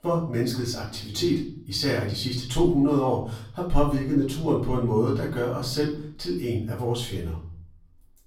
hvor menneskets aktivitet især i de sidste 200 år, har påvirket naturen på en måde, der gør os selv til en af vores fjender.